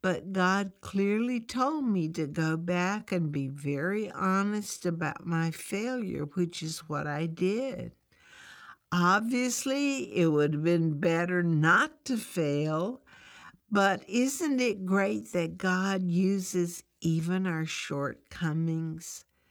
but God clearly told me to go back and be very honest about my failure, which is what I did. Obviously, it would have been better not to fail, but isn't it great that God uses even our shortcomings?